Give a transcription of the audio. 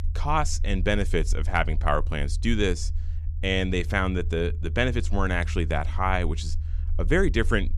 costs and benefits of having power plants do this, and they found that the the benefits weren't actually that high, which is a very different